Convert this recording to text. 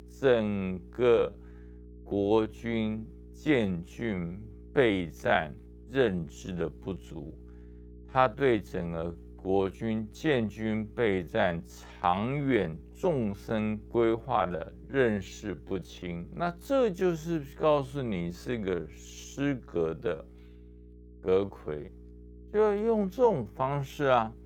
整个国军建军备战认知的不足，他对整个国军建军备战长远纵深规划的认识不清，那这就是告诉你是一个失格的格魁，就要用这种方式啊